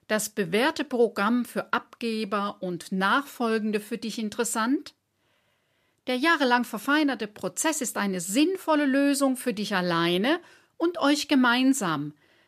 das bewährte Programm für Abgeber und Nachfolgende für dich interessant. Der jahrelang verfeinerte Prozess ist eine sinnvolle Lösung für dich alleine und euch gemeinsam,